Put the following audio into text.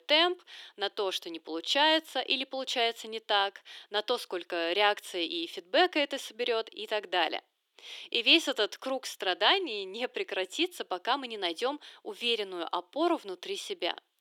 темп, на то, что не получается или получается не так, на то, сколько реакции и фидбэка это соберет и так далее. И весь этот круг страданий не прекратится, пока мы не найдем уверенную опору внутри себя.